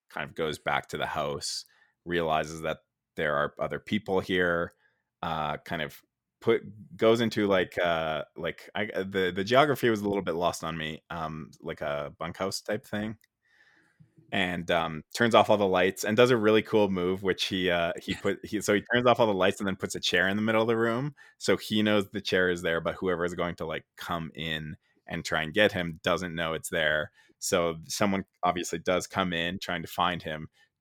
Kind of goes back to the house, realizes that there are other people here uh, kind of, Put, goes into like uh, like I, the, the geography was a little bit lost on me um like a bunkhouse type thing and um, turns off all the lights and does a really cool move which he uh, he put he, so he turns off all the lights and then puts a chair in the middle of the room so he knows the chair is there but whoever is going to like come in and try and get him doesn't know it's there so someone obviously does come in trying to find him